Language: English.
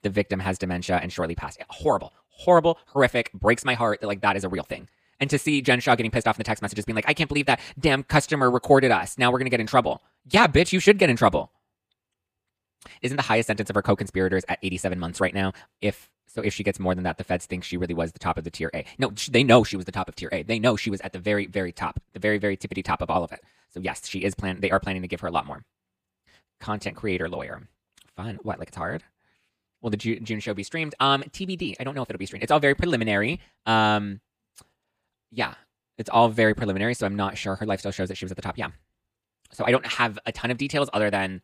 the victim has dementia and shortly passed it, horrible horrible horrific breaks my heart that like that is a real thing and to see jen shaw getting pissed off in the text messages being like i can't believe that damn customer recorded us now we're gonna get in trouble yeah bitch you should get in trouble isn't the highest sentence of her co-conspirators at 87 months right now if so if she gets more than that the feds think she really was the top of the tier a no they know she was the top of tier a they know she was at the very very top the very very tippity top of all of it So yes, she is plan. They are planning to give her a lot more. Content creator lawyer, fun. What like it's hard. Will the June show be streamed? Um, TBD. I don't know if it'll be streamed. It's all very preliminary. Um. Yeah, it's all very preliminary. So I'm not sure her lifestyle shows that she was at the top. Yeah. So I don't have a ton of details other than